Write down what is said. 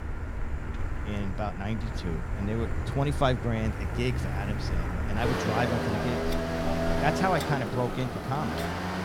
in about 92 and they were 25 grand a gig for adam sandler and i would drive him to the gigs that's how I kind of broke into comedy.